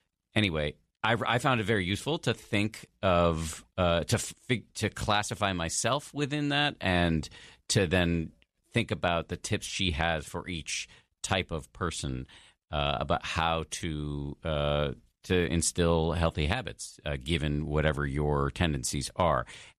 Anyway, I, I found it very useful to think of uh, to f- to classify myself within that, and to then think about the tips she has for each type of person uh, about how to uh, to instill healthy habits, uh, given whatever your tendencies are.